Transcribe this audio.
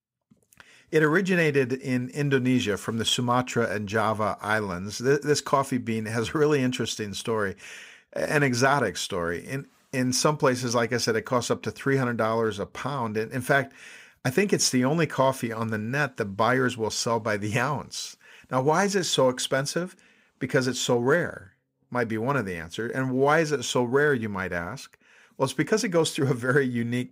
It originated in Indonesia from the Sumatra and Java Islands. This, this coffee bean has a really interesting story, an exotic story. In, in some places, like I said, it costs up to three hundred dollars a pound. And in fact, I think it's the only coffee on the net that buyers will sell by the ounce. Now, why is it so expensive? Because it's so rare. Might be one of the answers. And why is it so rare? You might ask. Well, it's because it goes through a very